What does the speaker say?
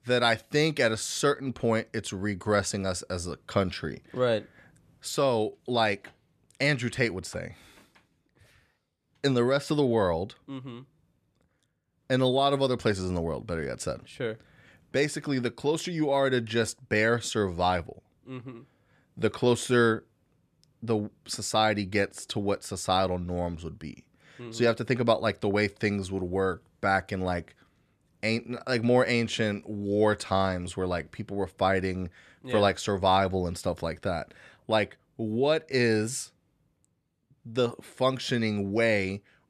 That I think at a certain point it's regressing us as a country. Right. So, like Andrew Tate would say, in the rest of the world, mhm and a lot of other places in the world better yet said sure basically the closer you are to just bare survival mm-hmm. the closer the society gets to what societal norms would be mm-hmm. so you have to think about like the way things would work back in like, an- like more ancient war times where like people were fighting for yeah. like survival and stuff like that like what is the functioning way